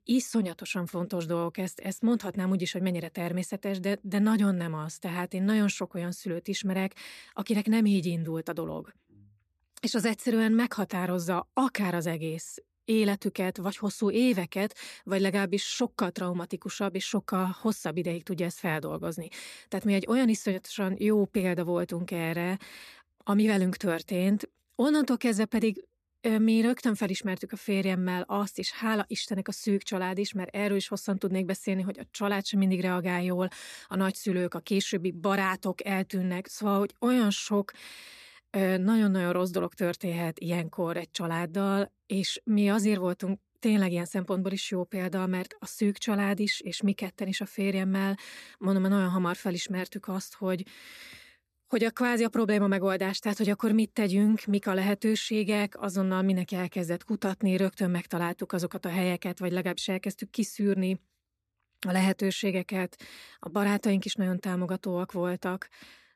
iszonyatosan fontos dolgok, ezt, ezt mondhatnám úgy is, hogy mennyire természetes, de, de nagyon nem az. Tehát én nagyon sok olyan szülőt ismerek, akinek nem így indult a dolog. És az egyszerűen meghatározza akár az egész életüket, vagy hosszú éveket, vagy legalábbis sokkal traumatikusabb és sokkal hosszabb ideig tudja ezt feldolgozni. Tehát mi egy olyan iszonyatosan jó példa voltunk erre, ami velünk történt, Onnantól kezdve pedig mi rögtön felismertük a férjemmel azt, is hála Istenek a szűk család is, mert erről is hosszan tudnék beszélni, hogy a család sem mindig reagál jól, a nagyszülők, a későbbi barátok eltűnnek. Szóval, hogy olyan sok nagyon-nagyon rossz dolog történhet ilyenkor egy családdal, és mi azért voltunk tényleg ilyen szempontból is jó példa, mert a szűk család is, és mi ketten is a férjemmel, mondom, hogy nagyon hamar felismertük azt, hogy, hogy a kvázi a probléma megoldás, tehát hogy akkor mit tegyünk, mik a lehetőségek, azonnal minek elkezdett kutatni, rögtön megtaláltuk azokat a helyeket, vagy legalábbis elkezdtük kiszűrni a lehetőségeket, a barátaink is nagyon támogatóak voltak,